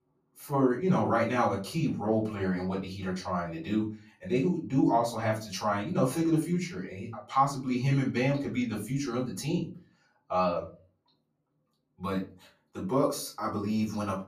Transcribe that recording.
for you know right now a key role player in what the heat are trying to do and they do also have to try you know think of the future and possibly him and bam could be the future of the team uh but the Bucks, i believe went up